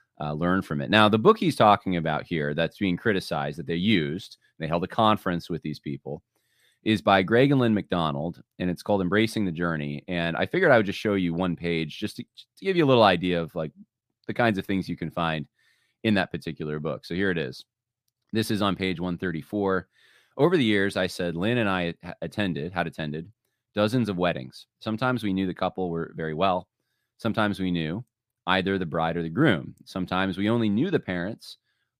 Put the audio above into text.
uh, learn from it. Now the book he's talking about here, that's being criticized, that they used, they held a conference with these people, is by Greg and Lynn McDonald, and it's called "Embracing the Journey." And I figured I would just show you one page just to, just to give you a little idea of like the kinds of things you can find in that particular book. So here it is. This is on page 134. Over the years, I said, Lynn and I attended, had attended. Dozens of weddings. Sometimes we knew the couple were very well. Sometimes we knew either the bride or the groom. Sometimes we only knew the parents.